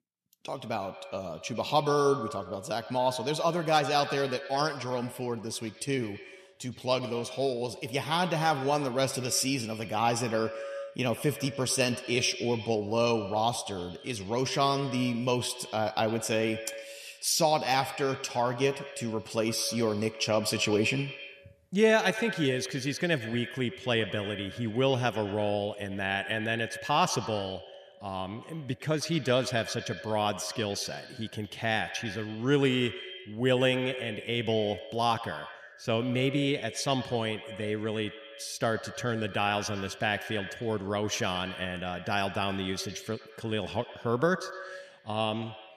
talked about uh Chuba Hubbard. We talked about Zach Moss. So there's other guys out there that aren't Jerome Ford this week, too, to plug those holes. If you had to have one the rest of the season of the guys that are, you know, 50% ish or below rostered, is Roshan the most, uh, I would say, sought after target to replace your Nick Chubb situation? Yeah, I think he is because he's going to have weekly playability. He will have a role in that. And then it's possible um, because he does have such a broad skill set, he can catch. He's a really willing and able blocker. So maybe at some point they really start to turn the dials on this backfield toward Roshan and uh, dial down the usage for Khalil Her- Herbert. Um,